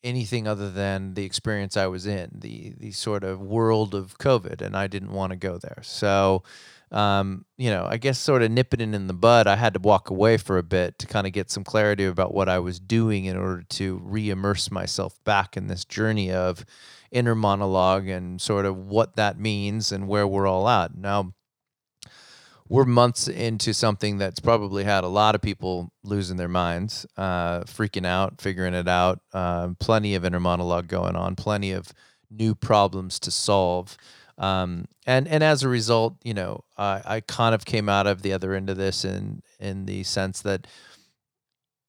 anything other than the experience I was in, the the sort of world of COVID, and I didn't want to go there. So, um, you know, I guess sort of nipping it in the bud, I had to walk away for a bit to kind of get some clarity about what I was doing in order to re reimmerse myself back in this journey of inner monologue and sort of what that means and where we're all at now we're months into something that's probably had a lot of people losing their minds, uh, freaking out, figuring it out. Uh, plenty of inner monologue going on, plenty of new problems to solve. Um, and, and as a result, you know, I, I kind of came out of the other end of this in in the sense that